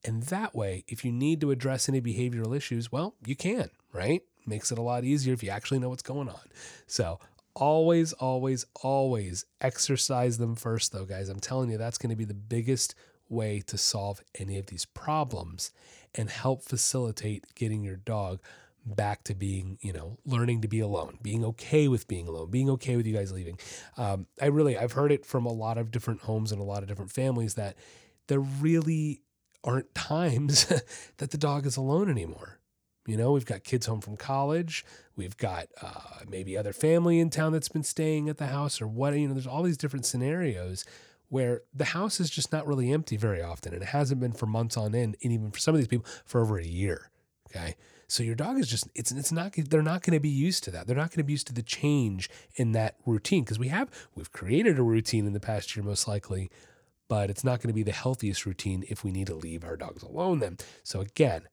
and that way if you need to address any behavioral issues well you can right makes it a lot easier if you actually know what's going on so Always, always, always exercise them first, though, guys. I'm telling you, that's going to be the biggest way to solve any of these problems and help facilitate getting your dog back to being, you know, learning to be alone, being okay with being alone, being okay with you guys leaving. Um, I really, I've heard it from a lot of different homes and a lot of different families that there really aren't times that the dog is alone anymore. You know, we've got kids home from college. We've got uh, maybe other family in town that's been staying at the house, or what? You know, there's all these different scenarios where the house is just not really empty very often, and it hasn't been for months on end, and even for some of these people, for over a year. Okay, so your dog is just—it's—it's not—they're it's not, not going to be used to that. They're not going to be used to the change in that routine because we have—we've created a routine in the past year, most likely but it's not going to be the healthiest routine if we need to leave our dogs alone then so again